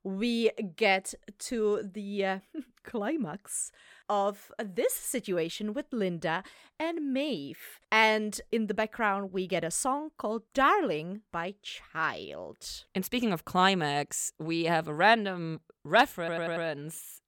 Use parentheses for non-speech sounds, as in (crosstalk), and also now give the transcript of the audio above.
we get to the. (laughs) climax of this situation with Linda and Maeve and in the background we get a song called Darling by Child and speaking of climax we have a random reference